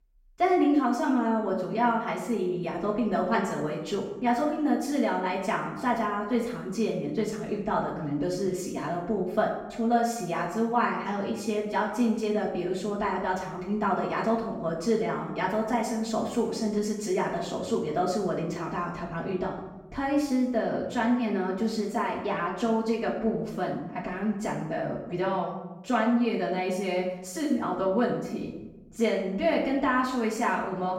在临床上呢，我主要还是以牙周病的患者为主。牙周病的治疗来讲，大家最常见也最常遇到的，可能都是洗牙的部分。除了洗牙之外，还有一些比较进阶的，比如说大家比较常听到的牙周综合治疗、牙周再生手术，甚至是植牙的手术，也都是我临床到常常遇到的。他医师的专业呢，就是在牙周这个部分，他刚刚讲的比较专业的那一些治疗的问题。简略跟大家说一下，我们